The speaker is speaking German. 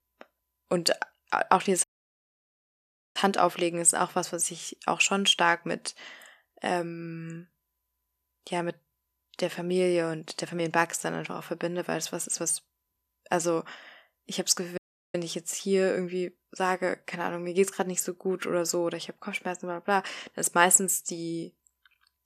und auch dieses Handauflegen ist auch was, was ich auch schon stark mit ähm, ja, mit der Familie und der Familie in Pakistan einfach auch verbinde, weil es was ist, was, also ich habe das Gefühl, wenn ich jetzt hier irgendwie sage, keine Ahnung, mir geht's gerade nicht so gut oder so, oder ich habe Kopfschmerzen, bla bla, dann ist meistens die